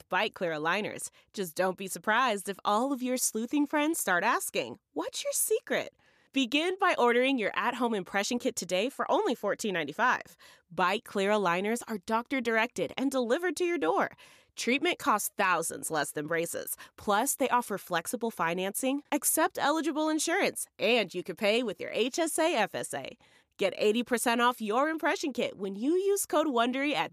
bite clear aligners just don't be surprised if all of your sleuthing friends start asking what's your secret Begin by ordering your at-home impression kit today for only $14.95. Byte Clear Aligners are doctor directed and delivered to your door. Treatment costs thousands less than braces. Plus, they offer flexible financing, accept eligible insurance, and you can pay with your HSA FSA. Get 80% off your impression kit when you use code Wondery at